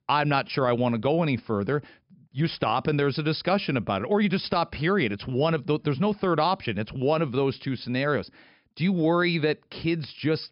"I'm not sure I want to go any further." You stop and there's a discussion about it. Or you just stop, period. It's one of those there's no third option. It's one of those two scenarios. Do you worry that kids just